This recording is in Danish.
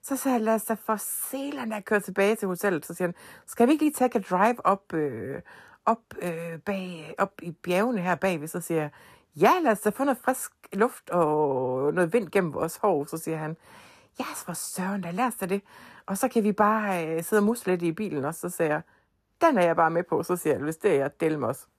så lad os da få selerne at køre tilbage til hotellet. Så siger han, skal vi ikke lige tage en drive op, øh, op, øh, bag, op i bjergene her bagved, så siger jeg. Ja, lad os da få noget frisk luft og noget vind gennem vores hår, så siger han. ja så sørende, lad os det. Og så kan vi bare sidde og musle lidt i bilen, og så siger jeg, den er jeg bare med på, så siger jeg, det er jeg, med os.